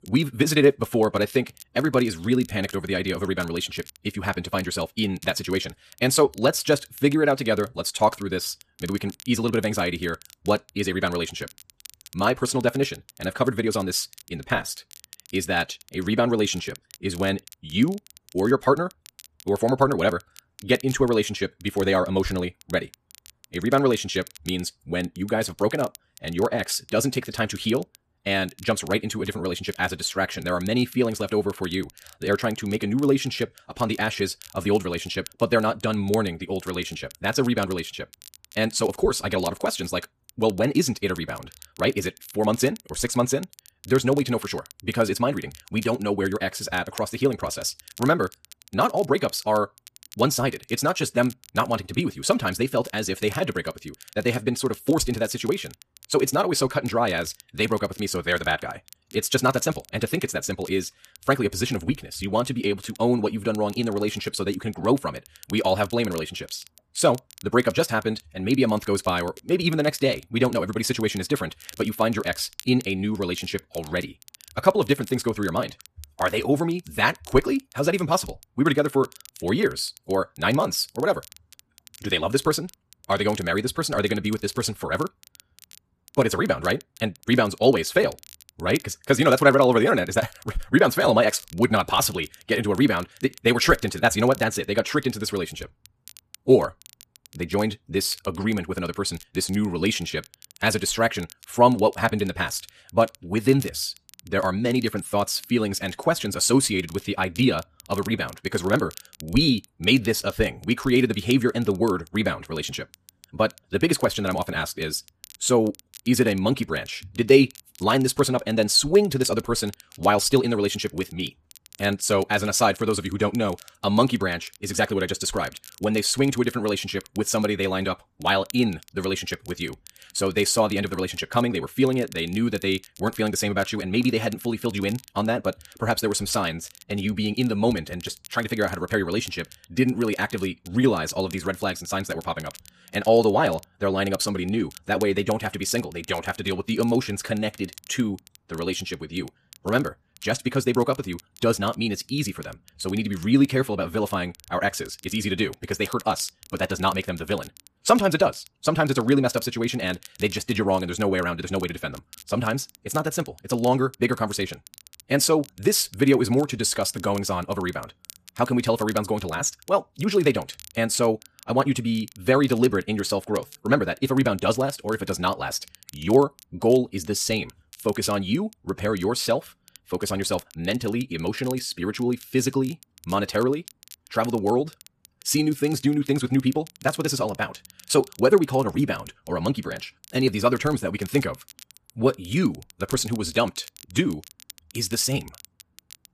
We've visited it before, but I think everybody is really panicked over the idea of a rebound relationship if you happen to find yourself in that situation. And so let's just figure it out together. Let's talk through this. Maybe we can ease a little bit of anxiety here. What is a rebound relationship? My personal definition, and I've covered videos on this in the past, is that. A rebound relationship is when you or your partner or former partner, whatever, get into a relationship before they are emotionally ready. A rebound relationship means when you guys have broken up and your ex doesn't take the time to heal and jumps right into a different relationship as a distraction. There are many feelings left over for you. They are trying to make a new relationship upon the ashes of the old relationship. But they're not done mourning the old relationship. That's a rebound relationship. And so, of course, I get a lot of questions like, well, when isn't it a rebound? Right? Is it four months in or six months in? There's no way to know for sure because it's mind reading. We don't know where your ex is at across the healing process. Remember, not all breakups are one sided, it's not just them. Not wanting to be with you. Sometimes they felt as if they had to break up with you, that they have been sort of forced into that situation. So it's not always so cut and dry as they broke up with me, so they're the bad guy. It's just not that simple. And to think it's that simple is, frankly, a position of weakness. You want to be able to own what you've done wrong in the relationship so that you can grow from it. We all have blame in relationships. So, the breakup just happened, and maybe a month goes by, or maybe even the next day. We don't know. Everybody's situation is different, but you find your ex in a new relationship already. A couple of different things go through your mind. Are they over me that quickly? How's that even possible? We were together for four years, or nine months, or whatever. Do they love this person? Are they going to marry this person? Are they going to be with this person forever? But it's a rebound, right? And rebounds always fail, right? Because because you know that's what I read all over the internet is that re- rebounds fail. And my ex would not possibly get into a rebound. They, they were tricked into that's you know what that's it. They got tricked into this relationship. or they joined this agreement with another person, this new relationship as a distraction from what happened in the past. but within this. There are many different thoughts, feelings, and questions associated with the idea of a rebound. Because remember, we made this a thing. We created the behavior and the word rebound relationship. But the biggest question that I'm often asked is so is it a monkey branch? Did they line this person up and then swing to this other person while still in the relationship with me? And so, as an aside, for those of you who don't know, a monkey branch is exactly what I just described. When they swing to a different relationship with somebody, they lined up while in the relationship with you. So they saw the end of the relationship coming. They were feeling it. They knew that they weren't feeling the same about you. And maybe they hadn't fully filled you in on that, but perhaps there were some signs. And you being in the moment and just trying to figure out how to repair your relationship didn't really actively realize all of these red flags and signs that were popping up. And all the while, they're lining up somebody new. That way, they don't have to be single. They don't have to deal with the emotions connected to the relationship with you. Remember, just because they broke up with you does not mean it's easy for them. So, we need to be really careful about vilifying our exes. It's easy to do because they hurt us, but that does not make them the villain. Sometimes it does. Sometimes it's a really messed up situation and they just did you wrong and there's no way around it, there's no way to defend them. Sometimes. It's not that simple. It's a longer, bigger conversation. And so this video is more to discuss the goings on of a rebound. How can we tell if a rebound's going to last? Well, usually they don't. And so I want you to be very deliberate in your self-growth. Remember that if a rebound does last or if it does not last, your goal is the same. Focus on you, repair yourself. Focus on yourself mentally, emotionally, spiritually, physically, monetarily, travel the world, see new things, do new things with new people. That's what this is all about. So, whether we call it a rebound or a monkey branch, any of these other terms that we can think of, what you, the person who was dumped, do is the same.